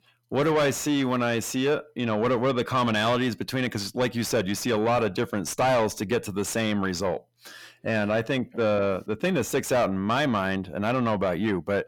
what do I see when I see it? You know, what are, what are the commonalities between it? Because like you said, you see a lot of different styles to get to the same result. And I think the the thing that sticks out in my mind, and I don't know about you, but